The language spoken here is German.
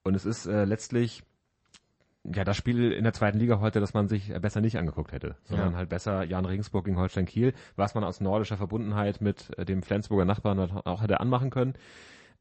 Und es ist äh, letztlich. Ja, das Spiel in der zweiten Liga heute, das man sich besser nicht angeguckt hätte, sondern ja. halt besser Jan Regensburg gegen Holstein-Kiel, was man aus nordischer Verbundenheit mit dem Flensburger Nachbarn auch hätte anmachen können.